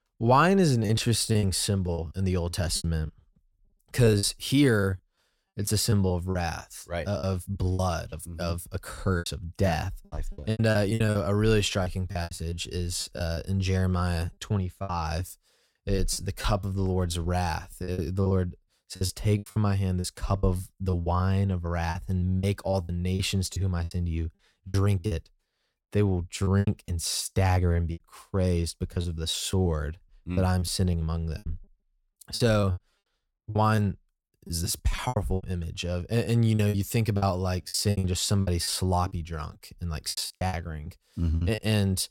wine is an interesting symbol in the old testament because here it's a symbol of wrath, right. uh, of blood, of, mm-hmm. of a curse, of death. Lifeblood. And, uh, you know, a really striking passage is uh, in Jeremiah 25. It's the cup of the Lord's wrath. It, the Lord says, take from my hand this cup of the wine of wrath and make all the nations to whom I send you drink it. They will drink and stagger and be crazed because of the sword mm-hmm. that I'm sending among them. So... Wine is this powerful image of, and, and you know, you think about like seeing just somebody sloppy drunk and like staggering, mm-hmm. and and,